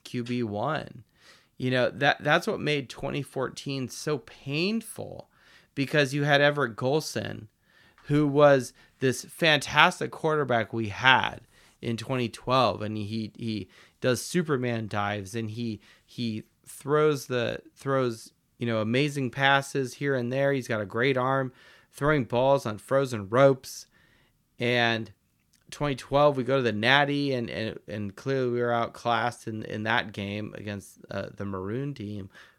QB one. You know that that's what made 2014 so painful, because you had Everett Golson, who was this fantastic quarterback we had in 2012, and he he does Superman dives and he he throws the throws you know amazing passes here and there. He's got a great arm, throwing balls on frozen ropes, and. 2012 we go to the natty and, and and clearly we were outclassed in in that game against uh, the maroon team